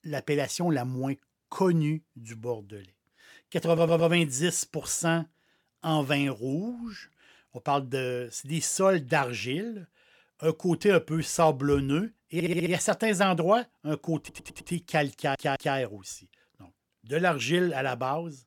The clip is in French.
l'appellation la moins connue du Bordelais. 90 en vin rouge. On parle de c'est des sols d'argile, un côté un peu sablonneux. Et à certains endroits, un côté calcaire aussi. Donc, de l'argile à la base